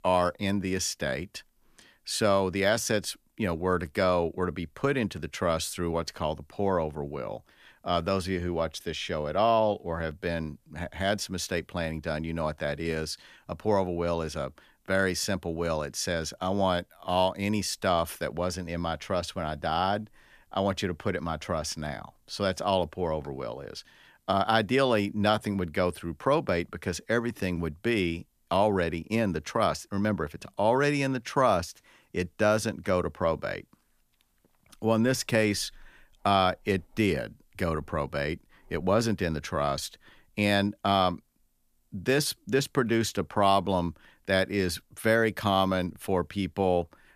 are in the estate, so the assets, you know, were to go were to be put into the trust through what's called the pour over will. Uh, those of you who watch this show at all or have been ha- had some estate planning done, you know what that is. A pour over will is a very simple will. It says, I want all any stuff that wasn't in my trust when I died, I want you to put it in my trust now. So that's all a pour over will is. Uh, ideally, nothing would go through probate because everything would be already in the trust. Remember, if it's already in the trust, it doesn't go to probate. Well, in this case, uh, it did go to probate it wasn't in the trust and um, this this produced a problem that is very common for people